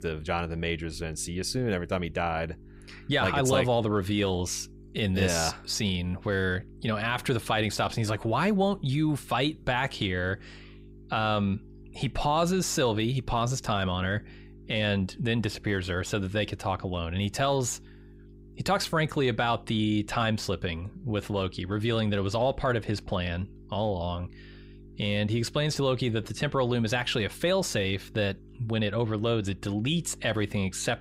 jonathan major's and see you soon every time he died yeah like, i love like, all the reveals in this yeah. scene where you know after the fighting stops and he's like why won't you fight back here um he pauses sylvie he pauses time on her and then disappears her so that they could talk alone and he tells he talks frankly about the time slipping with loki revealing that it was all part of his plan all along and he explains to loki that the temporal loom is actually a failsafe that when it overloads it deletes everything